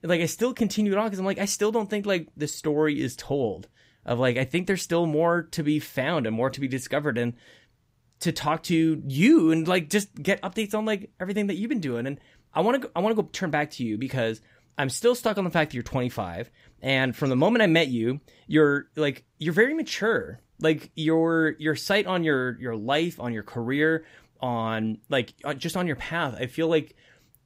Like I still continue it on because I'm like I still don't think like the story is told of like I think there's still more to be found and more to be discovered and to talk to you and like just get updates on like everything that you've been doing and I want to I want to go turn back to you because I'm still stuck on the fact that you're 25 and from the moment I met you you're like you're very mature like your your sight on your your life on your career on like just on your path I feel like